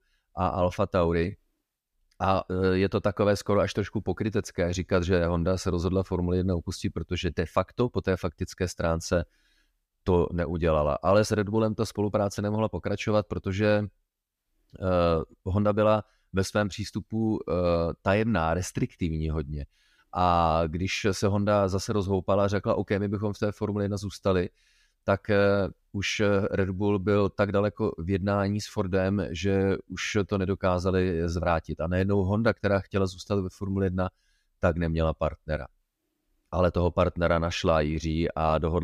a Alfa Tauri. A je to takové skoro až trošku pokrytecké říkat, že Honda se rozhodla Formule 1 opustit, protože de facto po té faktické stránce to neudělala. Ale s Red Bullem ta spolupráce nemohla pokračovat, protože Honda byla ve svém přístupu tajemná, restriktivní hodně. A když se Honda zase rozhoupala a řekla, OK, my bychom v té Formule 1 zůstali, tak už Red Bull byl tak daleko v jednání s Fordem, že už to nedokázali zvrátit. A najednou Honda, která chtěla zůstat ve Formule 1, tak neměla partnera ale toho partnera našla Jiří a